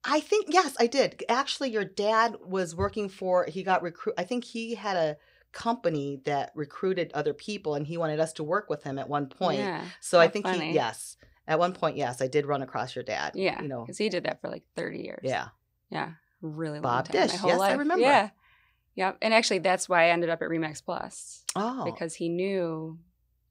i think yes i did actually your dad was working for he got recruit i think he had a company that recruited other people and he wanted us to work with him at one point yeah, so i think he, yes at one point yes i did run across your dad yeah you because know. he did that for like 30 years yeah yeah Really Bob long time. Dish. My whole yes, life. I remember. Yeah, yeah, and actually, that's why I ended up at Remax Plus. Oh, because he knew